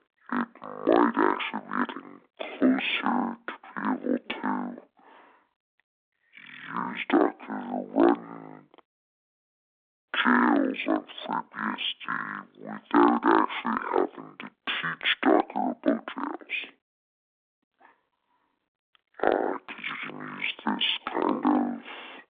it might actually be getting closer to be able to use docker to run jails on freebsd without actually having to teach docker about jails because uh, you can use this kind okay. of